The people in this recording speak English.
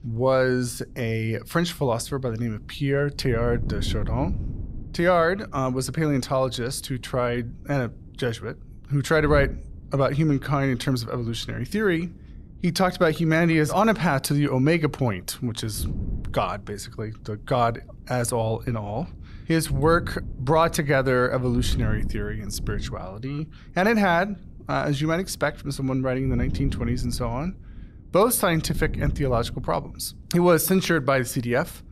was a French philosopher by the name of Pierre Teilhard de Chardin. Teilhard uh, was a paleontologist who tried, and a Jesuit, who tried to write about humankind in terms of evolutionary theory. He talked about humanity as on a path to the omega point, which is, God, basically, the God as all in all. His work brought together evolutionary theory and spirituality, and it had, uh, as you might expect from someone writing in the 1920s and so on, both scientific and theological problems. He was censured by the CDF